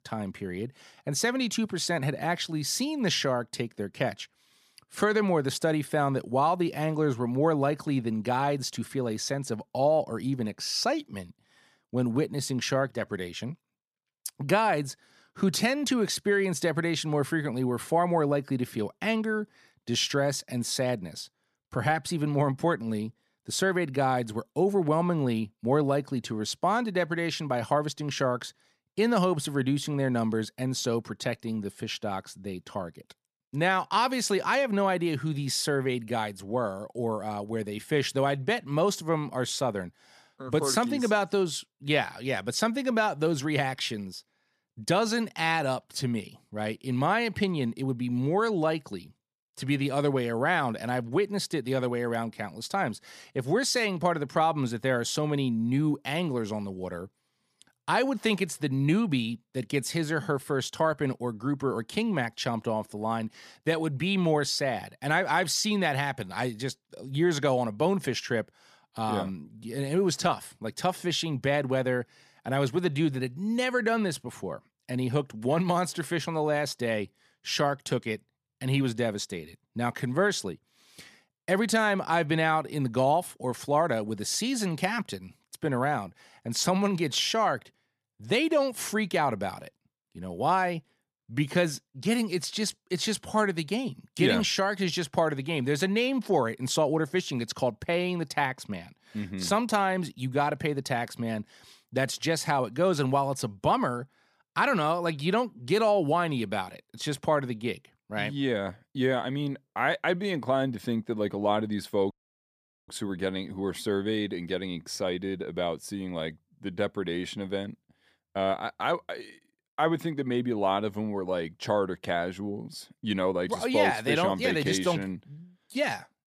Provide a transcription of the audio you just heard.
time period, and 72% had actually seen the shark take their catch. Furthermore, the study found that while the anglers were more likely than guides to feel a sense of awe or even excitement when witnessing shark depredation, guides who tend to experience depredation more frequently were far more likely to feel anger, distress, and sadness. Perhaps even more importantly, the surveyed guides were overwhelmingly more likely to respond to depredation by harvesting sharks in the hopes of reducing their numbers and so protecting the fish stocks they target. Now, obviously, I have no idea who these surveyed guides were or uh, where they fished, though I'd bet most of them are southern. Or but forties. something about those, yeah, yeah, but something about those reactions. Doesn't add up to me, right? In my opinion, it would be more likely to be the other way around. And I've witnessed it the other way around countless times. If we're saying part of the problem is that there are so many new anglers on the water, I would think it's the newbie that gets his or her first tarpon or grouper or king mac chomped off the line that would be more sad. And I, I've seen that happen. I just years ago on a bonefish trip, um, yeah. and it was tough, like tough fishing, bad weather and i was with a dude that had never done this before and he hooked one monster fish on the last day shark took it and he was devastated now conversely every time i've been out in the gulf or florida with a seasoned captain it's been around and someone gets sharked they don't freak out about it you know why because getting it's just it's just part of the game getting yeah. sharked is just part of the game there's a name for it in saltwater fishing it's called paying the tax man mm-hmm. sometimes you got to pay the tax man that's just how it goes and while it's a bummer i don't know like you don't get all whiny about it it's just part of the gig right yeah yeah i mean I, i'd be inclined to think that like a lot of these folks who were getting who were surveyed and getting excited about seeing like the depredation event uh, i i i would think that maybe a lot of them were like charter casuals you know like just well, yeah fish they don't on yeah vacation. they just don't yeah